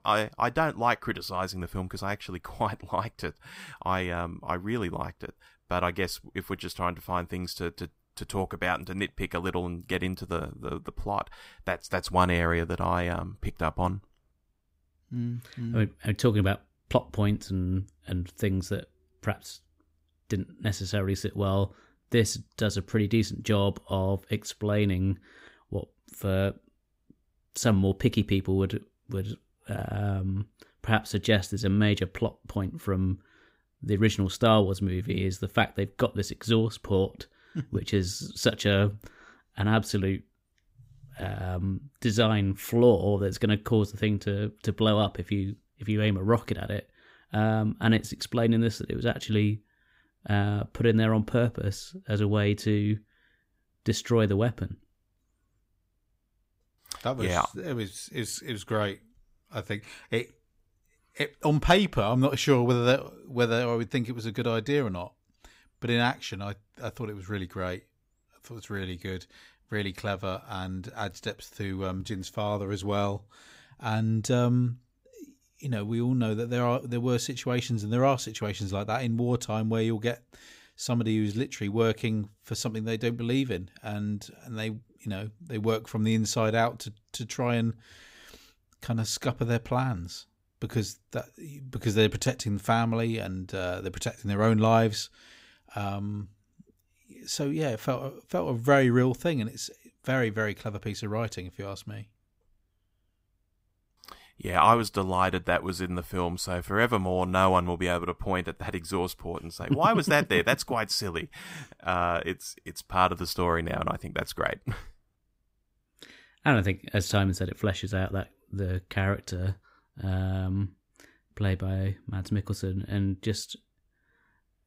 i I, I don't like criticizing the film because I actually quite liked it I um, I really liked it but I guess if we're just trying to find things to, to, to talk about and to nitpick a little and get into the the, the plot that's that's one area that I um, picked up on mm-hmm. I mean, I'm talking about plot points and, and things that perhaps didn't necessarily sit well this does a pretty decent job of explaining what for some more picky people would would um, perhaps suggest there's a major plot point from the original Star Wars movie is the fact they've got this exhaust port, which is such a, an absolute um, design flaw that's going to cause the thing to to blow up if you, if you aim a rocket at it, um, and it's explaining this that it was actually uh, put in there on purpose as a way to destroy the weapon. That was, yeah. it was it. Was it was great. I think it. It on paper, I'm not sure whether that, whether I would think it was a good idea or not. But in action, I, I thought it was really great. I thought it was really good, really clever, and adds depth to um, Jin's father as well. And um, you know, we all know that there are there were situations, and there are situations like that in wartime where you'll get somebody who's literally working for something they don't believe in, and and they you know they work from the inside out to, to try and kind of scupper their plans because that because they're protecting the family and uh, they're protecting their own lives um, so yeah it felt felt a very real thing and it's a very very clever piece of writing if you ask me yeah, I was delighted that was in the film. So forevermore, no one will be able to point at that exhaust port and say, "Why was that there?" That's quite silly. Uh, it's it's part of the story now, and I think that's great. And I don't think, as Simon said, it fleshes out that the character, um, played by Mads Mikkelsen, and just